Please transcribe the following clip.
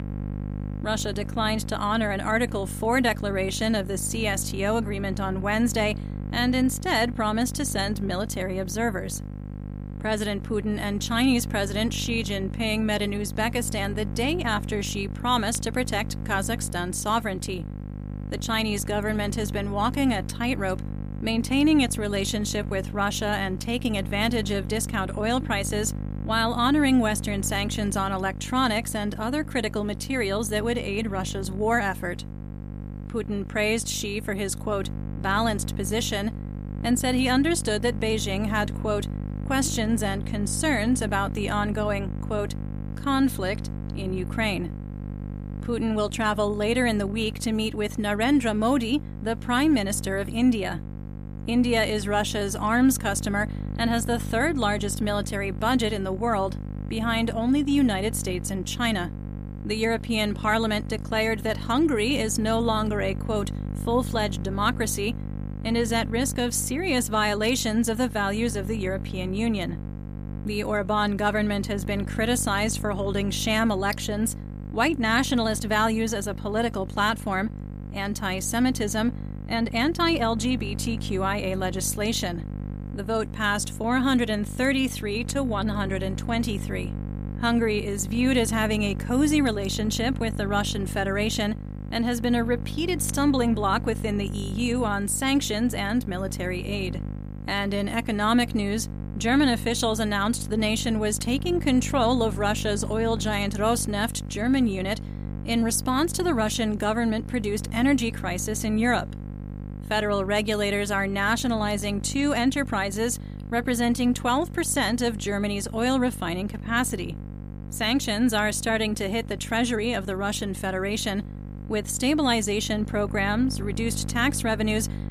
Russia declined to honor an article 4 declaration of the CSTO agreement on Wednesday and instead promised to send military observers President Putin and Chinese President Xi Jinping met in Uzbekistan the day after Xi promised to protect Kazakhstan's sovereignty. The Chinese government has been walking a tightrope, maintaining its relationship with Russia and taking advantage of discount oil prices while honoring Western sanctions on electronics and other critical materials that would aid Russia's war effort. Putin praised Xi for his, quote, balanced position and said he understood that Beijing had, quote, Questions and concerns about the ongoing, quote, conflict in Ukraine. Putin will travel later in the week to meet with Narendra Modi, the Prime Minister of India. India is Russia's arms customer and has the third largest military budget in the world, behind only the United States and China. The European Parliament declared that Hungary is no longer a, quote, full fledged democracy. And is at risk of serious violations of the values of the European Union. The Orban government has been criticized for holding sham elections, white nationalist values as a political platform, anti-Semitism, and anti-LGBTQIA legislation. The vote passed four hundred and thirty-three to one hundred and twenty-three. Hungary is viewed as having a cozy relationship with the Russian Federation and has been a repeated stumbling block within the EU on sanctions and military aid. And in economic news, German officials announced the nation was taking control of Russia's oil giant Rosneft German unit in response to the Russian government-produced energy crisis in Europe. Federal regulators are nationalizing two enterprises representing 12% of Germany's oil refining capacity. Sanctions are starting to hit the treasury of the Russian Federation with stabilization programs, reduced tax revenues,